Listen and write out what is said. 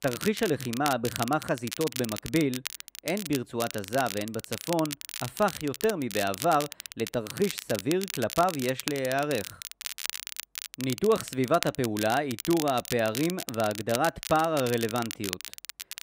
תרחיש הלחימה בכמה חזיתות במקביל, הן ברצועת עזה והן בצפון, הפך יותר מבעבר לתרחיש סביר כלפיו יש להיערך. ניתוח סביבת הפעולה, איתור הפערים והגדרת פער הרלוונטיות.